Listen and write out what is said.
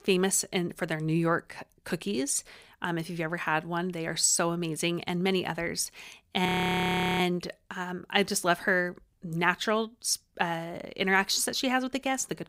famous in, for their New York cookies. Um, if you've ever had one, they are so amazing, and many others. And um, I just love her natural uh, interactions that she has with the guests the good